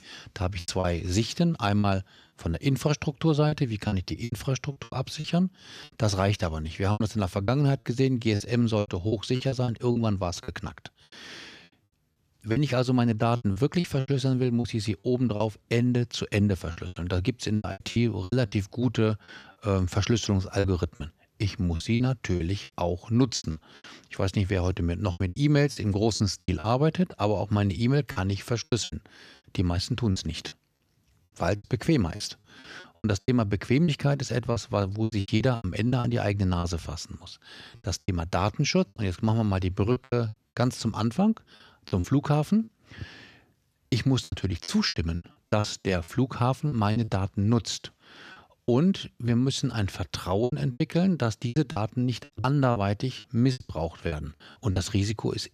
Da habe ich zwei Sichten. Einmal von der Infrastrukturseite, wie kann ich die Infrastruktur absichern? Das reicht aber nicht. Wir haben das in der Vergangenheit gesehen, GSM sollte hochsicher sein, irgendwann war es geknackt. Wenn ich also meine Daten wirklich verschlüsseln will, muss ich sie obendrauf Ende zu Ende verschlüsseln. Da gibt es in der IT relativ gute äh, Verschlüsselungsalgorithmen. Ich muss sie natürlich auch nutzen. Ich weiß nicht, wer heute mit, noch mit E-Mails im großen Stil arbeitet, aber auch meine E-Mail kann ich verschlüsseln. Die meisten tun's nicht, weil es bequemer ist. Und das Thema Bequemlichkeit ist etwas, wo sich jeder am Ende an die eigene Nase fassen muss. Das Thema Datenschutz, und jetzt machen wir mal die Brücke ganz zum Anfang, zum Flughafen. Ich muss natürlich zustimmen, dass der Flughafen meine Daten nutzt. Und wir müssen ein Vertrauen entwickeln, dass diese Daten nicht anderweitig missbraucht werden. Und das Risiko ist